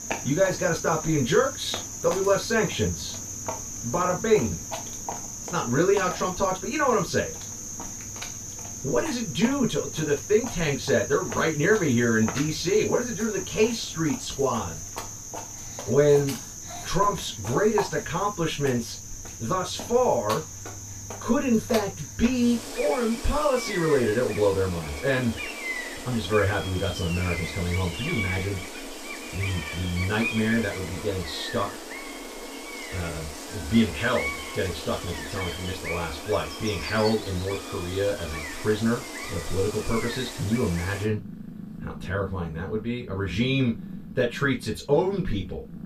You guys gotta stop being jerks, there'll be less sanctions. Bada bing. It's not really how Trump talks, but you know what I'm saying? What does it do to, to the think tank set? They're right near me here in DC. What does it do to the K Street squad when Trump's greatest accomplishments thus far? Could in fact be foreign policy related. It will blow their minds, and I'm just very happy we got some Americans coming home. Could you imagine the the nightmare that would be getting stuck, uh, being held? Getting stuck makes it sound like you missed the last flight. Being held in North Korea as a prisoner for political purposes—can you imagine how terrifying that would be? A regime that treats its own people